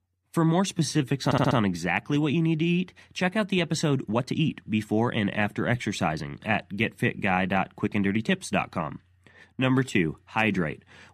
For more specifics on exactly what you need to eat, check out the episode What to Eat Before and After Exercising at getfitguy.quickanddirtytips.com. Number two, hydrate.